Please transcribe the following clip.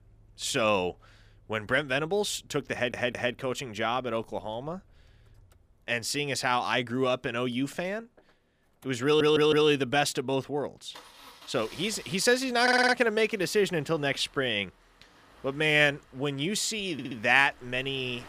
So when Brent Venables took the head coaching job at Oklahoma, and seeing as how I grew up an OU fan, it was really the best of both worlds. So he's he says he's not going to make a decision until next spring, but man, when you see that many."